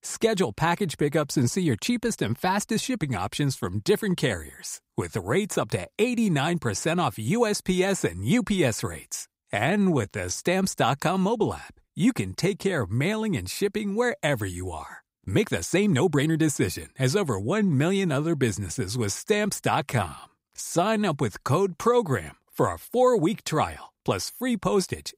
Schedule package pickups and see your cheapest and fastest shipping options from different carriers. With rates up to 89% off USPS and UPS rates. And with the Stamps.com mobile app, you can take care of mailing and shipping wherever you are. Make the same no brainer decision as over 1 million other businesses with Stamps.com. Sign up with Code Program for a four week trial, plus free postage